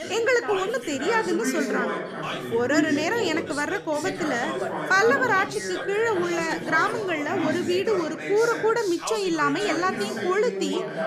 எங்களுக்கு ஒன்னு தெரியாதுன்னு சொல்றாங்க ஒரு ஒரு நேரம் எனக்கு வர்ற கோபத்துல பல்லவராட்சிக்கு கீழே உள்ள கிராமங்கள்ல ஒரு வீடு ஒரு கூரை கூட மிச்சம் இல்லாமல் எல்லாத்தையும் கொளுத்தி